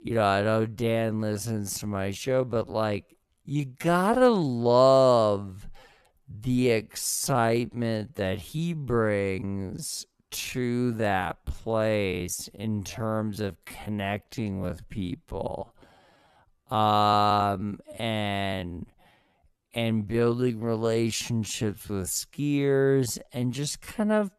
you know, I know Dan listens to my show, but like you gotta love the excitement that he brings to that place in terms of connecting with people um, and and building relationships with skiers and just kind of